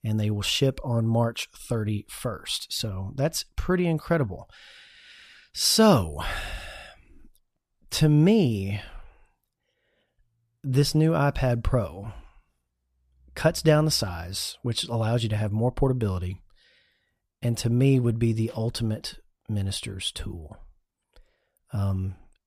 and they will ship on March 31st. So that's pretty incredible. So to me this new ipad pro cuts down the size which allows you to have more portability and to me would be the ultimate minister's tool um,